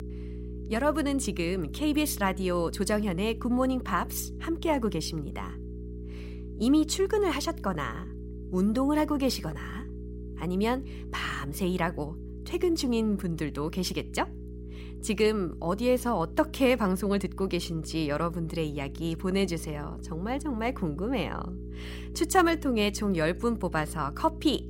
여러분은 지금 KBS 라디오 조정현의 굿모닝 팝스 함께하고 계십니다. 이미 출근을 하셨거나, 운동을 하고 계시거나, 아니면 밤새 일하고 퇴근 중인 분들도 계시겠죠? 지금 어디에서 어떻게 방송을 듣고 계신지 여러분들의 이야기 보내주세요. 정말 정말 궁금해요. 추첨을 통해 총 10분 뽑아서 커피,